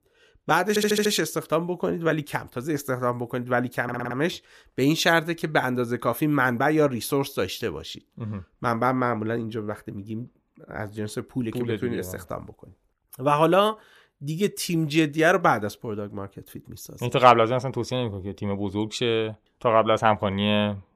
بعدش استخدام بکنید ولی کم تازه استخدام بکنید ولی کمش به این شرطه که به اندازه کافی منبع یا ریسورس داشته باشید منبع معمولا اینجا وقتی میگیم از جنس پولی پول که بتونید استخدام بکنید و حالا دیگه تیم جدیه رو بعد از پروداکت مارکت فیت می‌سازن. این تو قبل از این اصلا توصیه نمی‌کنه که تیم بزرگ شه تا قبل از همکانی